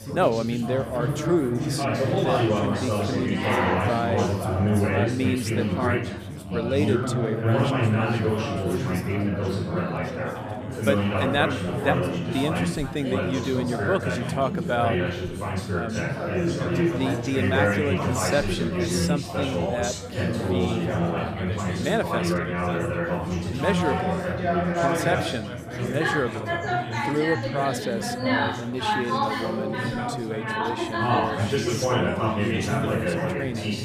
no, I mean, there are truths that can be communicated by uh, means that aren't related to a rational measurable truth. Mm-hmm. But, and that, that, the interesting thing that you do in your book is you talk about um, the, the immaculate conception as something that can be manifested measurably, conception measurably through a process of initiating a woman into a tradition where she has gone through years and years of training,